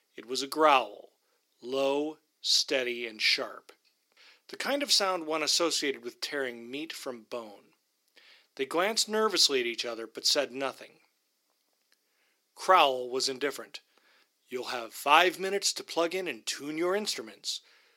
It was a growl, low, steady, and sharp. The kind of sound one associated with tearing meat from bone. They glanced nervously at each other, but said nothing. Crowell was indifferent. You'll have five minutes to plug in and tune your instruments.